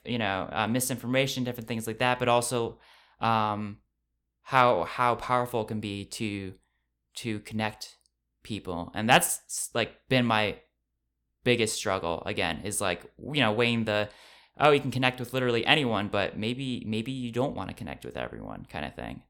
you know, uh, misinformation, different things like that, but also um, how how powerful it can be to to connect people, and that's like been my biggest struggle. Again, is like you know, weighing the. Oh, you can connect with literally anyone, but maybe, maybe you don't want to connect with everyone, kind of thing.